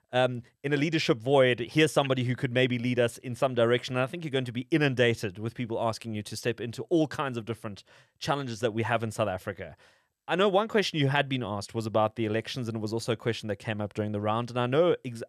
Um, in a leadership void, here's somebody who could maybe lead us in some direction. and I think you're going to be inundated with people asking you to step into all kinds of different challenges that we have in South Africa. I know one question you had been asked was about the elections, and it was also a question that came up during the round. And I know ex-